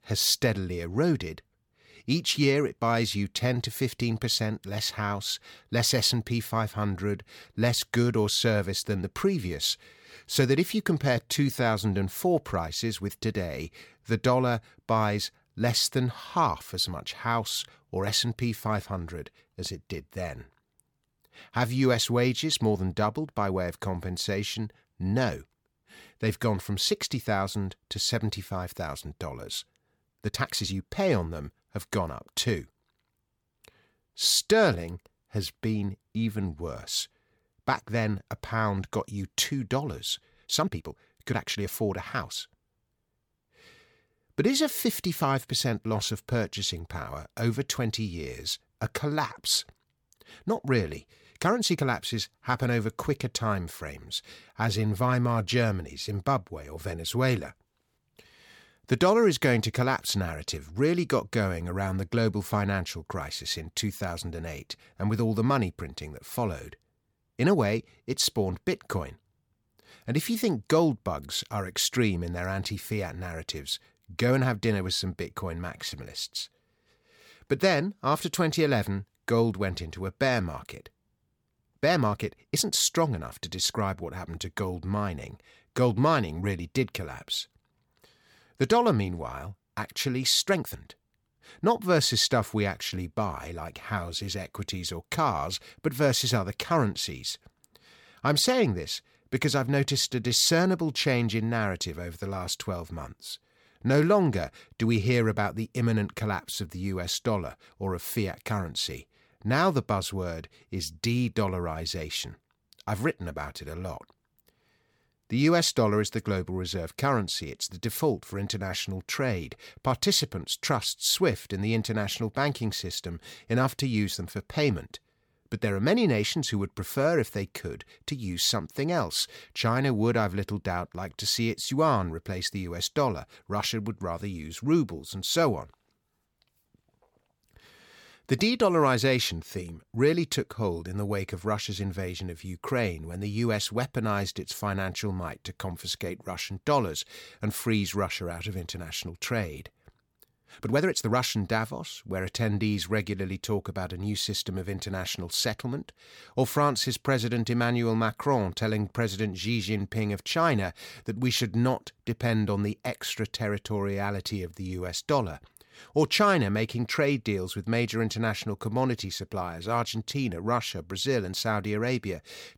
has steadily eroded each year it buys you 10 to 15 percent less house, less s&p 500, less good or service than the previous. so that if you compare 2004 prices with today, the dollar buys less than half as much house or s&p 500 as it did then. have u.s. wages more than doubled by way of compensation? no. they've gone from $60,000 to $75,000. the taxes you pay on them, have gone up too sterling has been even worse back then a pound got you two dollars some people could actually afford a house but is a 55% loss of purchasing power over 20 years a collapse not really currency collapses happen over quicker time frames as in weimar germany zimbabwe or venezuela the dollar is going to collapse narrative really got going around the global financial crisis in 2008 and with all the money printing that followed. In a way, it spawned Bitcoin. And if you think gold bugs are extreme in their anti fiat narratives, go and have dinner with some Bitcoin maximalists. But then, after 2011, gold went into a bear market. Bear market isn't strong enough to describe what happened to gold mining. Gold mining really did collapse. The dollar, meanwhile, actually strengthened. Not versus stuff we actually buy, like houses, equities, or cars, but versus other currencies. I'm saying this because I've noticed a discernible change in narrative over the last 12 months. No longer do we hear about the imminent collapse of the US dollar or of fiat currency. Now the buzzword is de dollarisation. I've written about it a lot. The US dollar is the global reserve currency. It's the default for international trade. Participants trust SWIFT in the international banking system enough to use them for payment. But there are many nations who would prefer, if they could, to use something else. China would, I've little doubt, like to see its yuan replace the US dollar. Russia would rather use rubles, and so on. The de-dollarization theme really took hold in the wake of Russia's invasion of Ukraine when the US weaponized its financial might to confiscate Russian dollars and freeze Russia out of international trade. But whether it's the Russian Davos where attendees regularly talk about a new system of international settlement or France's president Emmanuel Macron telling president Xi Jinping of China that we should not depend on the extraterritoriality of the US dollar, or China making trade deals with major international commodity suppliers Argentina, Russia, Brazil and Saudi Arabia